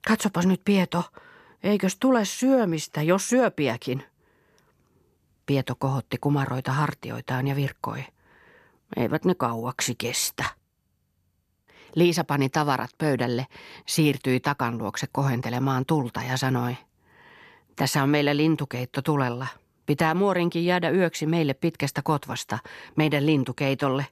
Katsopas nyt, Pieto, eikös tule syömistä, jos syöpiäkin? Pieto kohotti kumaroita hartioitaan ja virkkoi. Eivät ne kauaksi kestä. Liisa pani tavarat pöydälle, siirtyi takan luokse kohentelemaan tulta ja sanoi. Tässä on meillä lintukeitto tulella. Pitää muorinkin jäädä yöksi meille pitkästä kotvasta, meidän lintukeitolle